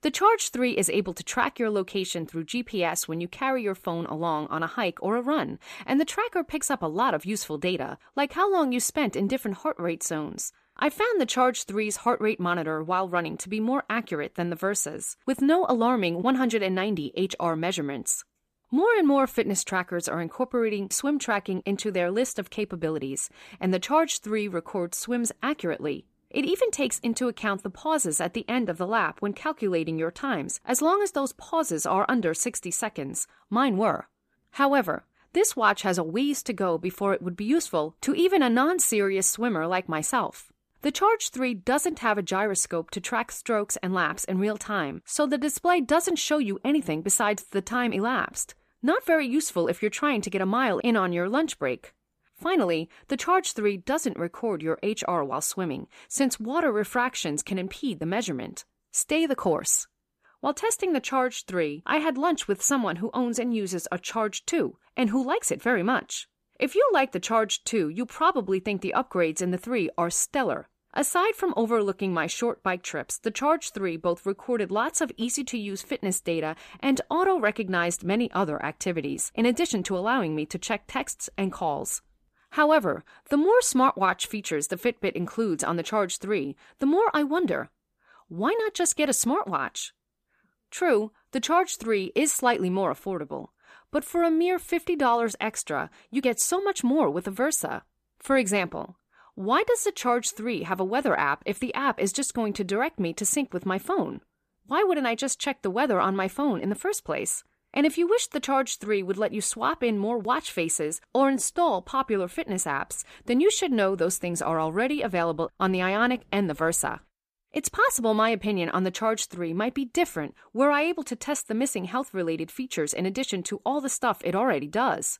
The Charge 3 is able to track your location through GPS when you carry your phone along on a hike or a run, and the tracker picks up a lot of useful data, like how long you spent in different heart rate zones. I found the Charge 3's heart rate monitor while running to be more accurate than the Versa's, with no alarming 190 HR measurements. More and more fitness trackers are incorporating swim tracking into their list of capabilities, and the Charge 3 records swims accurately. It even takes into account the pauses at the end of the lap when calculating your times, as long as those pauses are under 60 seconds. Mine were. However, this watch has a ways to go before it would be useful to even a non-serious swimmer like myself. The Charge 3 doesn't have a gyroscope to track strokes and laps in real time, so the display doesn't show you anything besides the time elapsed. Not very useful if you're trying to get a mile in on your lunch break. Finally, the Charge 3 doesn't record your HR while swimming, since water refractions can impede the measurement. Stay the course. While testing the Charge 3, I had lunch with someone who owns and uses a Charge 2 and who likes it very much. If you like the Charge 2, you probably think the upgrades in the 3 are stellar. Aside from overlooking my short bike trips, the Charge 3 both recorded lots of easy to use fitness data and auto recognized many other activities, in addition to allowing me to check texts and calls. However, the more smartwatch features the Fitbit includes on the Charge 3, the more I wonder, why not just get a smartwatch? True, the Charge 3 is slightly more affordable, but for a mere $50 extra, you get so much more with a Versa. For example, why does the Charge 3 have a weather app if the app is just going to direct me to sync with my phone? Why wouldn't I just check the weather on my phone in the first place? And if you wish the Charge 3 would let you swap in more watch faces or install popular fitness apps, then you should know those things are already available on the Ionic and the Versa. It's possible my opinion on the Charge 3 might be different were I able to test the missing health-related features in addition to all the stuff it already does